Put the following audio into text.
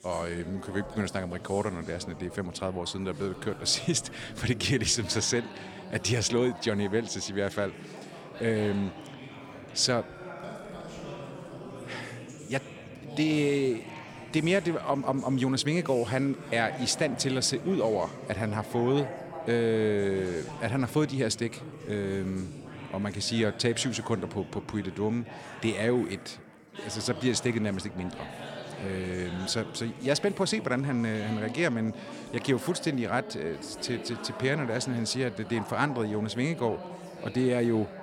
Og øh, nu kan vi ikke begynde at snakke om rekorder, når det er sådan, at det er 35 år siden, der er blevet kørt der sidst, for det giver ligesom sig selv, at de har slået Johnny Velses i hvert fald. Øhm, så ja, det, det er mere, det, om, om, om Jonas Vingegaard, han er i stand til at se ud over, at han har fået øh, at han har fået de her stik, øh, og man kan sige at tabe syv sekunder på, på Puy de dumme. det er jo et, altså så bliver stikket nærmest ikke mindre. Så, så jeg er spændt på at se, hvordan han, han reagerer Men jeg giver jo fuldstændig ret til, til, til Per, når han siger, at det er en forandret Jonas Vingegaard Og det er jo,